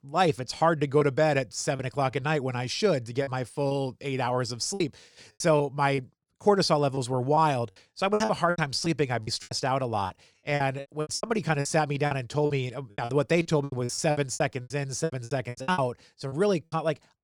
life it's hard to go to bed at seven o'clock at night when i should to get my full eight hours of sleep so my Cortisol levels were wild, so I would have a hard time sleeping. I'd be stressed out a lot, and when somebody kind of sat me down and told me, you now what they told me was seven seconds in, seven seconds out. So really, like